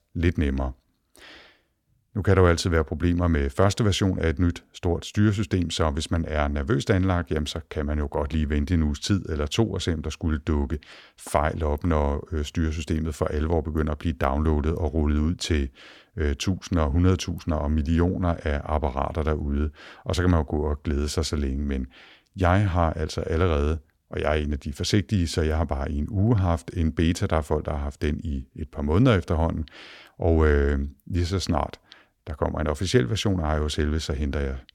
lidt nemmere. Nu kan der jo altid være problemer med første version af et nyt stort styresystem, så hvis man er nervøst anlagt, jamen så kan man jo godt lige vente en uges tid eller to, og se om der skulle dukke fejl op, når styresystemet for alvor begynder at blive downloadet og rullet ud til øh, tusinder og hundredtusinder og millioner af apparater derude, og så kan man jo gå og glæde sig så længe, men jeg har altså allerede, og jeg er en af de forsigtige, så jeg har bare i en uge haft en beta, der er folk, der har haft den i et par måneder efterhånden, og øh, lige så snart der kommer en officiel version af iOS selv, så henter jeg